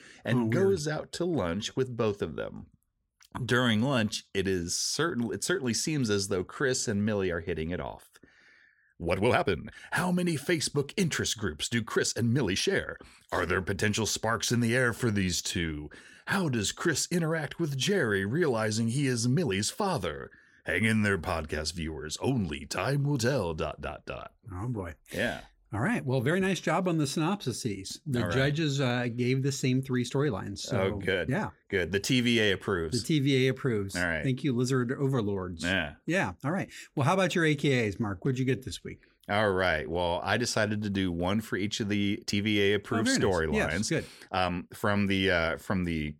and oh, goes yeah. out to lunch with both of them. During lunch, it is certain; it certainly seems as though Chris and Millie are hitting it off. What will happen? How many Facebook interest groups do Chris and Millie share? Are there potential sparks in the air for these two? How does Chris interact with Jerry, realizing he is Millie's father? Hang in there, podcast viewers. Only time will tell. Dot dot dot. Oh boy, yeah. All right. Well, very nice job on the synopsises. The right. judges uh, gave the same three storylines. So, oh, good. Yeah, good. The TVA approves. The TVA approves. All right. Thank you, Lizard Overlords. Yeah. Yeah. All right. Well, how about your AKAs, Mark? What'd you get this week? All right. Well, I decided to do one for each of the TVA approved oh, storylines. Nice. that's yes, good. Um, from the uh, from the